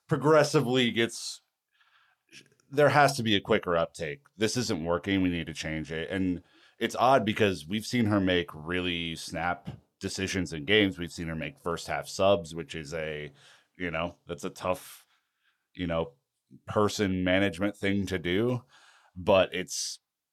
progressively, gets. There has to be a quicker uptake. This isn't working. We need to change it and. It's odd because we've seen her make really snap decisions in games. We've seen her make first half subs, which is a, you know, that's a tough, you know, person management thing to do, but it's